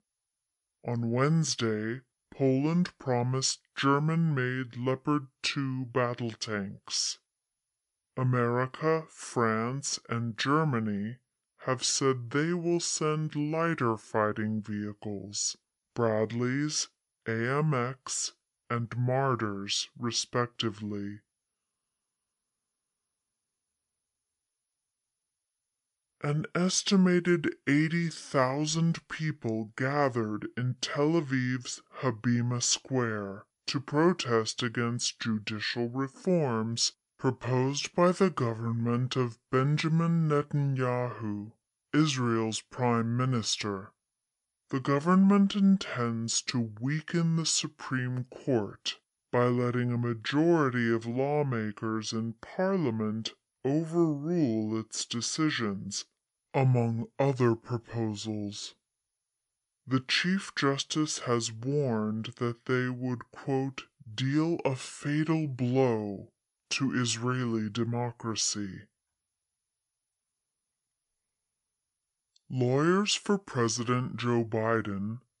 On Wednesday, Poland promised German-made Leopard 2 battle tanks. America, France, and Germany have said they will send lighter fighting vehicles—Bradleys, AMX, and Martyrs, respectively. An estimated 80,000 people gathered in Tel Aviv's Habima Square to protest against judicial reforms proposed by the government of Benjamin Netanyahu, Israel's prime minister. The government intends to weaken the Supreme Court by letting a majority of lawmakers in parliament overrule its decisions, among other proposals. The Chief Justice has warned that they would, quote, deal a fatal blow to Israeli democracy. Lawyers for President Joe Biden